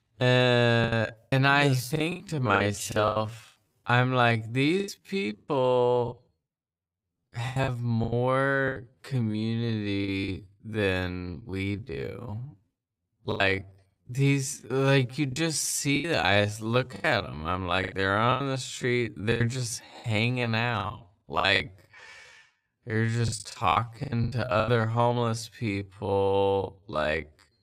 and the I think to school. myself, I'm like these people have more community than we do like these like you just see the eyes look at them i'm like they're on the street they're just hanging out like they're just talking to other homeless people like